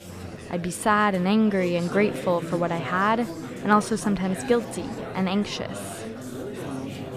I'd be sad and angry and grateful for what I had, and also sometimes guilty and anxious.